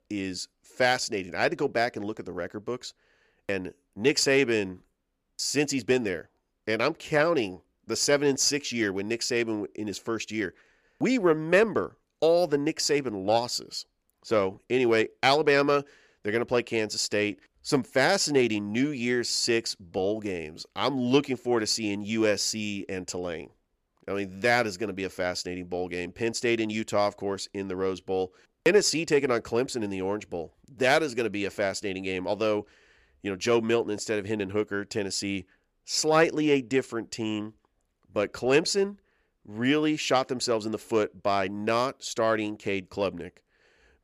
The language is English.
is fascinating. I had to go back and look at the record books and Nick Saban since he's been there and I'm counting the 7 and 6 year when Nick Saban in his first year, we remember all the Nick Saban losses. So, anyway, Alabama, they're going to play Kansas State some fascinating new year's six bowl games i'm looking forward to seeing usc and tulane i mean that is going to be a fascinating bowl game penn state and utah of course in the rose bowl nsc taking on clemson in the orange bowl that is going to be a fascinating game although you know joe milton instead of hendon hooker tennessee slightly a different team but clemson really shot themselves in the foot by not starting cade klubnik.